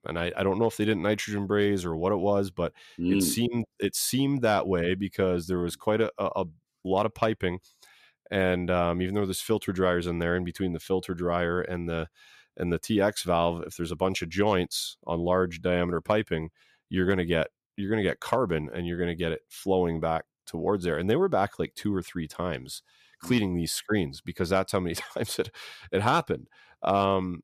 and I, I don't know if they didn't nitrogen braze or what it was, but mm. it seemed it seemed that way because there was quite a, a, a lot of piping and um, even though there's filter dryers in there in between the filter dryer and the and the tx valve if there's a bunch of joints on large diameter piping you're going to get you're going to get carbon and you're going to get it flowing back towards there and they were back like two or three times cleaning these screens because that's how many times it it happened um